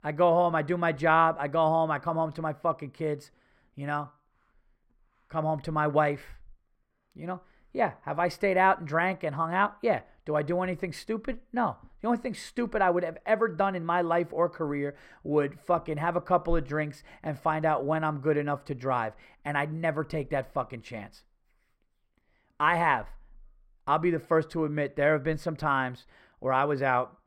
I go home. I do my job. I go home. I come home to my fucking kids, you know? Come home to my wife, you know? Yeah. Have I stayed out and drank and hung out? Yeah. Do I do anything stupid? No. The only thing stupid I would have ever done in my life or career would fucking have a couple of drinks and find out when I'm good enough to drive. And I'd never take that fucking chance. I have i'll be the first to admit there have been some times where i was out